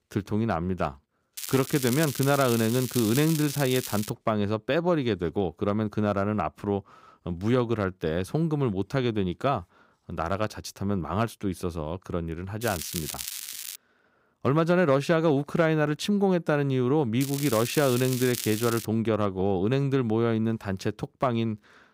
들통이 납니다. 그렇게 되면 그 나라 은행은 그 은행들 사이의 단톡방에서 빼버리게 되고 그러면 그 나라는 앞으로 무역을 할때 송금을 못하게 되니까 나라가 자칫하면 망할 수도 있어서 그런 일은 하지 않습니다. 얼마 전에 러시아가 우크라이나를 침공했다는 이유로 미국이 러시아 은행들의 계좌를 동결하고 은행들 모여 있는 단체 톡방인